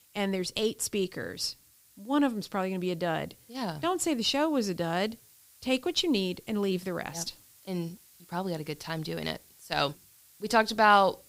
and there's eight speakers, one of them's probably going to be a dud. Yeah. Don't say the show was a dud. Take what you need and leave the rest yeah. and you probably had a good time doing it. So we talked about